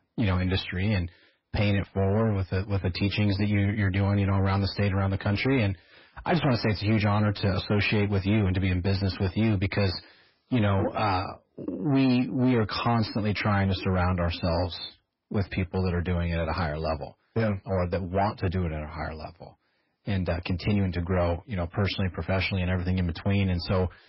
you know, industry and paying it forward with the, with the teachings that you you're doing, you know, around the state, around the country. And I just want to say it's a huge honor to associate with you and to be in business with you because- you know uh, we we are constantly trying to surround ourselves with people that are doing it at a higher level yeah. or that want to do it at a higher level and uh, continuing to grow you know personally professionally and everything in between and so